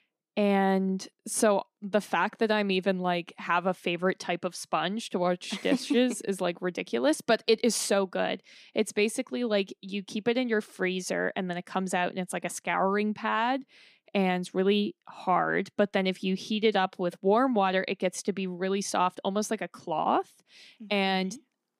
And so the fact that I'm even like have a favorite type of sponge to wash dishes is like ridiculous, but it is so good. It's basically like you keep it in your freezer and then it comes out and it's like a scouring pad and it's really hard. But then if you heat it up with warm water, it gets to be really soft, almost like a cloth. Mm-hmm. And